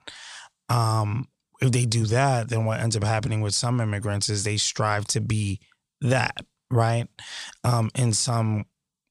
um, if they do that then what ends up happening with some immigrants is they strive to be that right um, in some